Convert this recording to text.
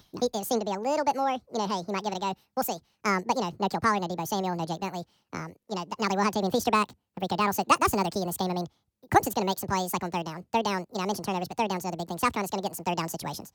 He, it seemed to be a little bit more, you know, hey, he might give it a go. We'll see. Um, but, you know, no Kill Pollard, no Debo Samuel, no Jake Bentley. Um, you know, th- now they will have Tavian Feaster back, have Rico Dattel. So that, that's another key in this game. I mean, Clemson's going to make some plays, like, on third down. Third down, you know, I mentioned turnovers, but third down's another big thing. South is going to get in some third down situations